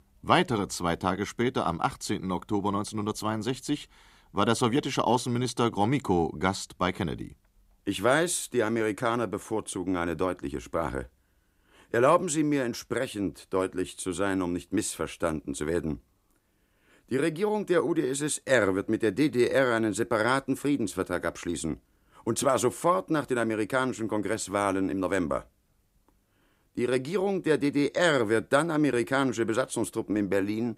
Weitere zwei Tage später, am 18. Oktober 1962, war der sowjetische Außenminister Gromyko Gast bei Kennedy. Ich weiß, die Amerikaner bevorzugen eine deutliche Sprache. Erlauben Sie mir entsprechend deutlich zu sein, um nicht missverstanden zu werden. Die Regierung der UdSSR wird mit der DDR einen separaten Friedensvertrag abschließen, und zwar sofort nach den amerikanischen Kongresswahlen im November. Die Regierung der DDR wird dann amerikanische Besatzungstruppen in Berlin